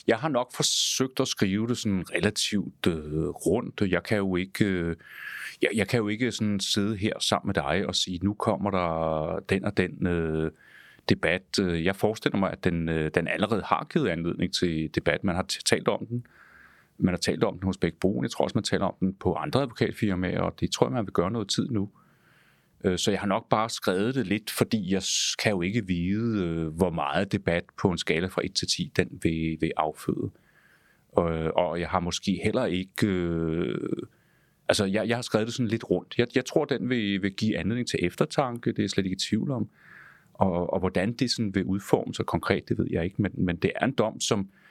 jeg... har nok forsøgt at skrive det sådan relativt rundt. Jeg kan jo ikke, jeg, jeg kan jo ikke sådan sidde her sammen med dig og sige, nu kommer der den og den debat. Jeg forestiller mig, at den, den allerede har givet anledning til debat. Man har talt om den. Man har talt om den hos Bæk Jeg tror også, man taler om den på andre advokatfirmaer, og det tror jeg, man vil gøre noget tid nu. Så jeg har nok bare skrevet det lidt, fordi jeg kan jo ikke vide, hvor meget debat på en skala fra 1 til 10 den vil, vil afføde. Og jeg har måske heller ikke. Altså, jeg, jeg har skrevet det sådan lidt rundt. Jeg, jeg tror, den vil, vil give anledning til eftertanke. Det er jeg slet ikke i tvivl om. Og, og hvordan det sådan vil udforme sig konkret, det ved jeg ikke. Men, men det er en dom, som,